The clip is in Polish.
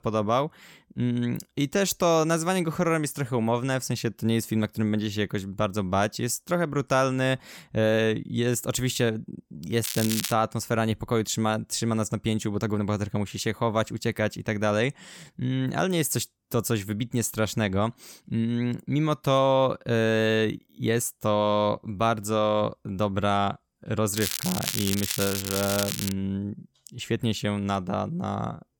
podobał. Mm, I też to nazywanie go horrorem jest trochę umowne w sensie to nie jest film, na którym będzie się jakoś bardzo bać. Jest trochę brutalny. E, jest oczywiście jest ten, ta atmosfera niepokoju, trzyma, trzyma nas napięciu, bo ta główna bohaterka musi się chować, uciekać i tak dalej. Mm, ale nie jest coś, to coś wybitnie strasznego. Mm, mimo to e, jest to bardzo dobra rozrywka i myślę, że. Mm, świetnie się nada na